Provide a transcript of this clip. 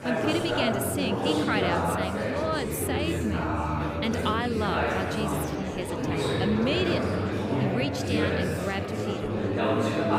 When Peter began to sink, he cried out, saying, Lord, save me. And I love how Jesus didn't hesitate. Immediately, he reached down and grabbed Peter.